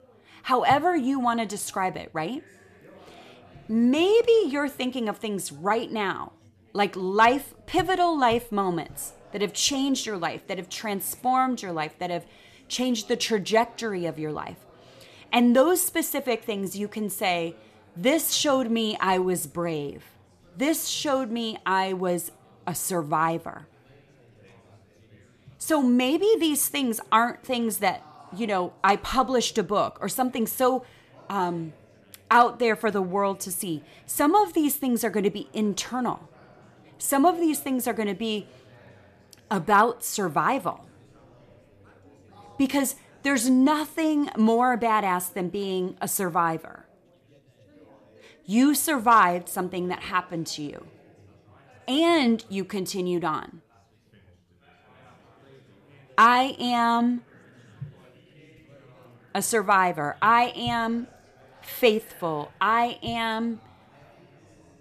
However, you want to describe it, right? Maybe you're thinking of things right now, like life, pivotal life moments that have changed your life, that have transformed your life, that have. Change the trajectory of your life. And those specific things you can say, this showed me I was brave. This showed me I was a survivor. So maybe these things aren't things that, you know, I published a book or something so um, out there for the world to see. Some of these things are going to be internal, some of these things are going to be about survival. Because there's nothing more badass than being a survivor. You survived something that happened to you and you continued on. I am a survivor. I am faithful. I am